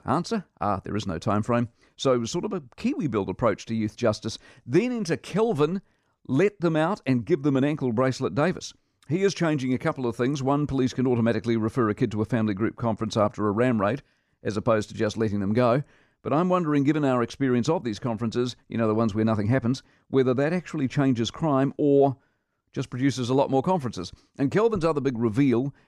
Answer, ah, there is no time frame. So, it was sort of a kiwi build approach to youth justice. Then into Kelvin, let them out and give them an ankle bracelet, Davis. He is changing a couple of things. One, police can automatically refer a kid to a family group conference after a ram raid, as opposed to just letting them go. But I'm wondering, given our experience of these conferences, you know, the ones where nothing happens, whether that actually changes crime or just produces a lot more conferences. And Kelvin's other big reveal: